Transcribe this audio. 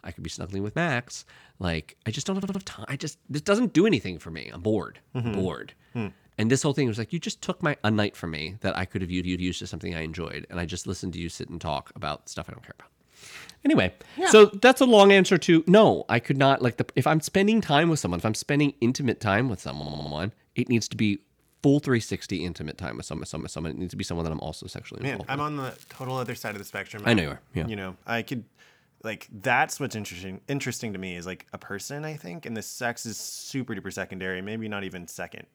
I could be snuggling with Max. Like, I just don't have time. I just, this doesn't do anything for me. I'm bored, mm-hmm. bored. Mm-hmm. And this whole thing was like, you just took my a night from me that I could have used to something I enjoyed, and I just listened to you sit and talk about stuff I don't care about. Anyway, yeah. so that's a long answer to no, I could not like the if I'm spending time with someone, if I'm spending intimate time with someone, it needs to be full 360 intimate time with someone. It needs to be someone that I'm also sexually. Involved Man, with. I'm on the total other side of the spectrum. I, I know you are. Yeah. You know, I could like that's what's interesting. Interesting to me is like a person. I think, and the sex is super duper secondary, maybe not even second.